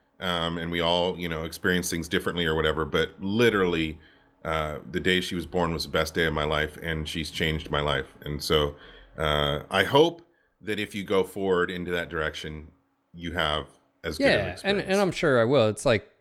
Um, and we all, you know, experience things differently or whatever. But literally, uh, the day she was born was the best day of my life and she's changed my life. And so uh, I hope. That if you go forward into that direction, you have as good. Yeah, and and I'm sure I will. It's like